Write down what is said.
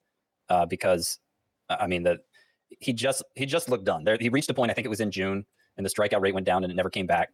uh, because, I mean, the he just he just looked done. There, he reached a point. I think it was in June, and the strikeout rate went down, and it never came back.